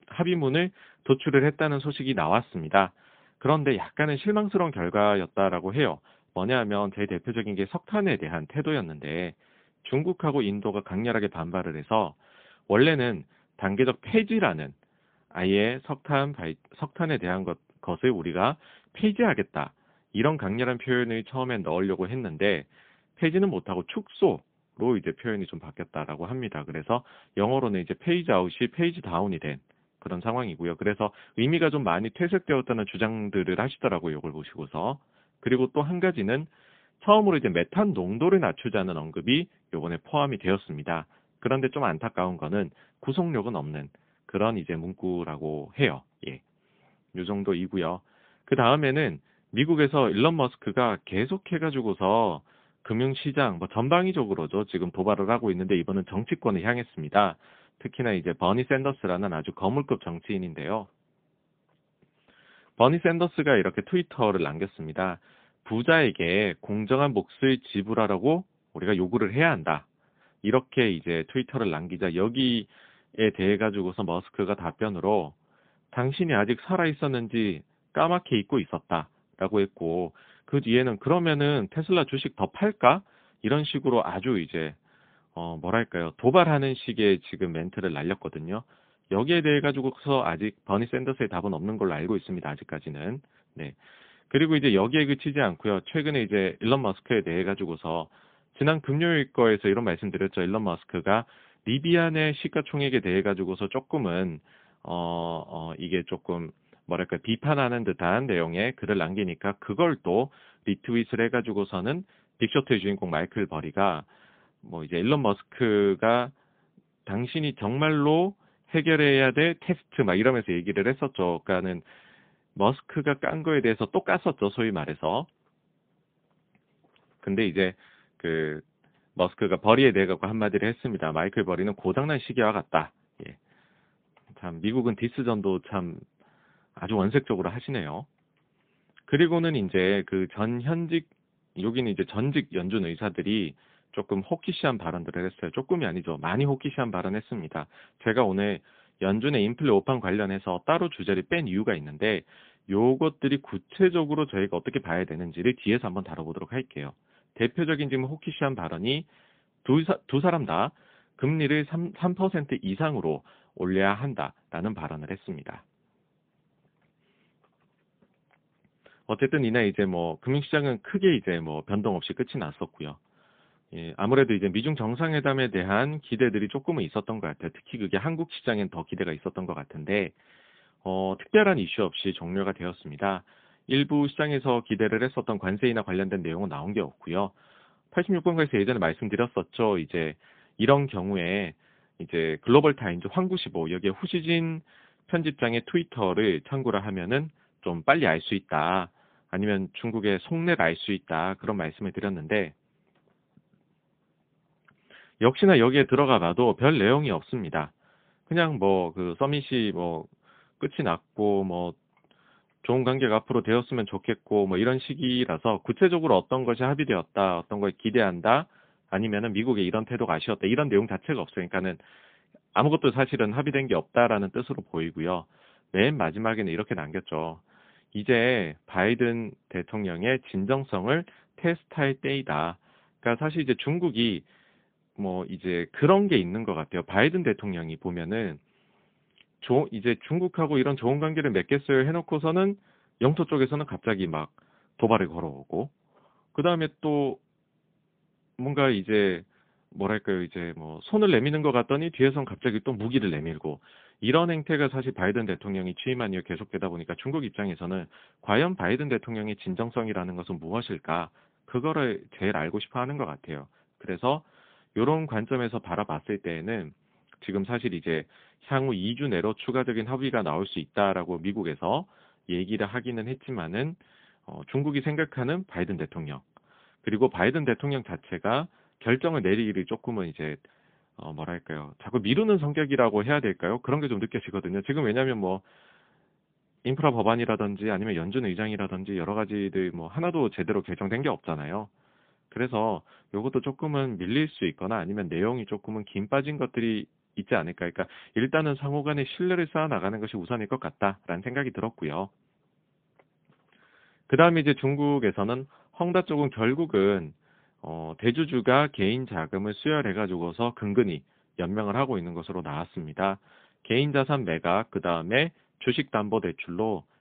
합의문을 도출을 했다는 소식이 나왔습니다. 그런데 약간은 실망스러운 결과였다라고 해요. 뭐냐 하면 제 대표적인 게 석탄에 대한 태도였는데 중국하고 인도가 강렬하게 반발을 해서 원래는 단계적 폐지라는 아예 석탄, 석탄에 대한 것, 것을 우리가 폐지하겠다 이런 강렬한 표현을 처음에 넣으려고 했는데 폐지는 못하고 축소로 이제 표현이 좀 바뀌었다 라고 합니다 그래서 영어로는 이제 페이지 아웃이 페이지 다운이 된 그런 상황이고요 그래서 의미가 좀 많이 퇴색되었다는 주장들을 하시더라고요 이걸 보시고서 그리고 또한 가지는 처음으로 이제 메탄 농도를 낮추자는 언급이 이번에 포함이 되었습니다 그런데 좀 안타까운 거는 구속력은 없는 그런 이제 문구라고 해요. 이 예. 정도이고요. 그 다음에는 미국에서 일론 머스크가 계속해가지고서 금융시장 뭐 전방위적으로죠 지금 도발을 하고 있는데 이번은 정치권을 향했습니다. 특히나 이제 버니 샌더스라는 아주 거물급 정치인인데요. 버니 샌더스가 이렇게 트위터를 남겼습니다. 부자에게 공정한 몫수 지불하라고 우리가 요구를 해야 한다. 이렇게 이제 트위터를 남기자 여기. 에 대해 가지고서 머스크가 답변으로 당신이 아직 살아 있었는지 까맣게 잊고 있었다. 라고 했고, 그 뒤에는 그러면은 테슬라 주식 더 팔까? 이런 식으로 아주 이제, 어, 뭐랄까요. 도발하는 식의 지금 멘트를 날렸거든요. 여기에 대해 가지고서 아직 버니 샌더스의 답은 없는 걸로 알고 있습니다. 아직까지는. 네. 그리고 이제 여기에 그치지 않고요. 최근에 이제 일론 머스크에 대해 가지고서 지난 금요일 거에서 이런 말씀 드렸죠. 일론 머스크가 리비안의 시가총액에 대해 가지고서 조금은, 어, 어, 이게 조금, 뭐랄까, 비판하는 듯한 내용의 글을 남기니까, 그걸 또 리트윗을 해 가지고서는 빅쇼트의 주인공 마이클 버리가, 뭐, 이제 일론 머스크가 당신이 정말로 해결해야 될 테스트, 막 이러면서 얘기를 했었죠. 그러니까는, 머스크가 깐 거에 대해서 또 깠었죠. 소위 말해서. 근데 이제, 그, 머스크가 버리에 대해 갖고 한 마디를 했습니다. 마이클 버리는 고장난 시기와 같다. 예. 참 미국은 디스 전도 참 아주 원색적으로 하시네요. 그리고는 이제 그전 현직 여기는 이제 전직 연준 의사들이 조금 호키시한 발언들을 했어요. 조금이 아니죠. 많이 호키시한 발언했습니다. 을 제가 오늘 연준의 인플레 오판 관련해서 따로 주제를 뺀 이유가 있는데 요것들이 구체적으로 저희가 어떻게 봐야 되는지를 뒤에서 한번 다뤄보도록 할게요. 대표적인 지금 호키시한 발언이 두, 사, 두 사람 다 금리를 3%, 3% 이상으로 올려야 한다. 라는 발언을 했습니다. 어쨌든 이날 이제 뭐 금융시장은 크게 이제 뭐 변동 없이 끝이 났었고요. 예, 아무래도 이제 미중 정상회담에 대한 기대들이 조금은 있었던 것 같아요. 특히 그게 한국 시장엔 더 기대가 있었던 것 같은데, 어, 특별한 이슈 없이 종료가 되었습니다. 일부 시장에서 기대를 했었던 관세나 이 관련된 내용은 나온 게 없고요. 86번가에서 예전에 말씀드렸었죠. 이제 이런 경우에 이제 글로벌 타임즈 황구시보 여기에 후시진 편집장의 트위터를 참고라 하면은 좀 빨리 알수 있다 아니면 중국의 속내를 알수 있다 그런 말씀을 드렸는데 역시나 여기에 들어가봐도 별 내용이 없습니다. 그냥 뭐그 서밋이 뭐 끝이 났고 뭐 좋은 관계가 앞으로 되었으면 좋겠고 뭐 이런 시기라서 구체적으로 어떤 것이 합의되었다 어떤 걸 기대한다 아니면 은 미국의 이런 태도가 아쉬웠다 이런 내용 자체가 없으니까는 아무것도 사실은 합의된 게 없다라는 뜻으로 보이고요 맨 마지막에는 이렇게 남겼죠 이제 바이든 대통령의 진정성을 테스트할 때이다 그러니까 사실 이제 중국이 뭐 이제 그런 게 있는 것 같아요 바이든 대통령이 보면은 이제 중국하고 이런 좋은 관계를 맺겠어요 해놓고서는 영토 쪽에서는 갑자기 막 도발을 걸어오고, 그 다음에 또 뭔가 이제 뭐랄까요 이제 뭐 손을 내미는 것 같더니 뒤에서 갑자기 또 무기를 내밀고 이런 행태가 사실 바이든 대통령이 취임한 이후 계속되다 보니까 중국 입장에서는 과연 바이든 대통령의 진정성이라는 것은 무엇일까? 그거를 제일 알고 싶어 하는 것 같아요. 그래서 이런 관점에서 바라봤을 때에는 지금 사실 이제 향후 2주 내로 추가적인 합의가 나올 수 있다라고 미국에서 얘기를 하기는 했지만은 어, 중국이 생각하는 바이든 대통령 그리고 바이든 대통령 자체가 결정을 내리기 를 조금은 이제 어, 뭐랄까요 자꾸 미루는 성격이라고 해야 될까요 그런 게좀 느껴지거든요 지금 왜냐하면 뭐 인프라 법안이라든지 아니면 연준 의장이라든지 여러 가지들 뭐 하나도 제대로 개정된 게 없잖아요 그래서 이것도 조금은 밀릴 수 있거나 아니면 내용이 조금은 긴 빠진 것들이 있지 않을까 그러니까 일단은 상호 간에 신뢰를 쌓아 나가는 것이 우선일 것 같다 라는 생각이 들었고요 그 다음에 이제 중국에서는 헝다 쪽은 결국은 어, 대주주가 개인 자금을 수혈해 가지고서 근근히 연명을 하고 있는 것으로 나왔습니다 개인 자산 매각 그 다음에 주식담보대출로